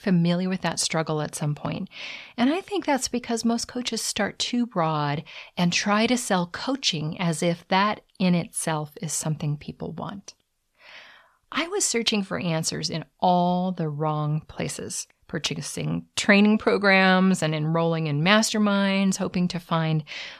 familiar with that struggle at some point and i think that's because most coaches start too broad and try to sell coaching as if that in itself is something people want. i was searching for answers in all the wrong places. Purchasing training programs and enrolling in masterminds, hoping to find